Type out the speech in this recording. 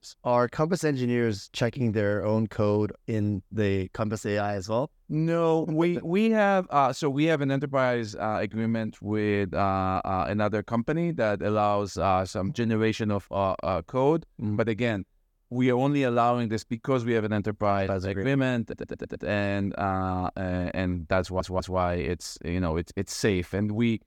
Are Compass engineers checking their own code in the Compass AI as well? No, we we have uh, so we have an enterprise uh, agreement with uh, uh, another company that allows uh, some generation of uh, uh, code. Mm-hmm. But again, we are only allowing this because we have an enterprise an agreement. agreement, and uh, and that's why it's you know it's it's safe, and we.